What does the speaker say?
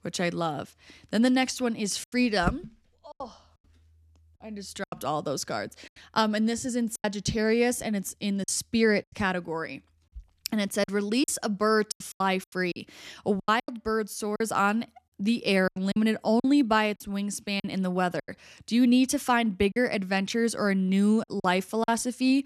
which I love. Then the next one is freedom. Oh. I just dropped all those cards. Um, and this is in Sagittarius and it's in the spirit category. And it said release a bird to fly free. A wild bird soars on the air, limited only by its wingspan in the weather. Do you need to find bigger adventures or a new life philosophy?